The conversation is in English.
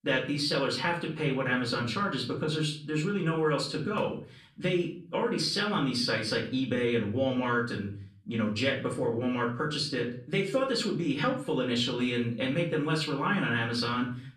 that these sellers have to pay what Amazon charges because there's there's really nowhere else to go. They already sell on these sites like eBay and Walmart and you know, Jet before Walmart purchased it. They thought this would be helpful initially and, and make them less reliant on Amazon,